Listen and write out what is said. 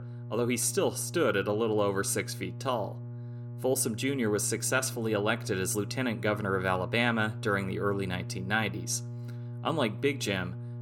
although he still stood at a little over six feet tall. Folsom Jr. was successfully elected as Lieutenant Governor of Alabama during the early 1990s. Unlike Big Jim,